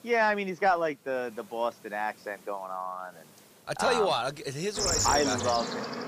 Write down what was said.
Yeah, I mean, he's got like the, the Boston accent going on, and I tell um, you what, here's what I say. I about love him. him.